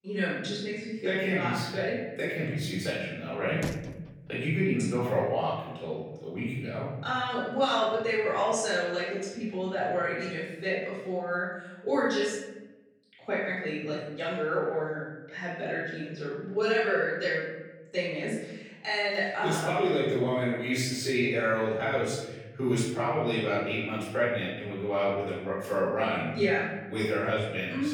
you know, just makes me feel that can't not be, good. They can't be C section though, right? Like you couldn't even go for a walk until a week ago. Um well, but they were also like it's people that were, you know, fit before or just quite frankly, like younger or have better genes or whatever their thing is. And um, It's probably like the woman that we used to see at our old house who was probably about eight months pregnant and would go out with a for a run, yeah. with her husband or